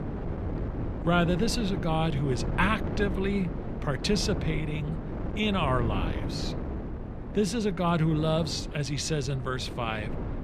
Rather, this is a God who is actively participating. In our lives. This is a God who loves, as he says in verse 5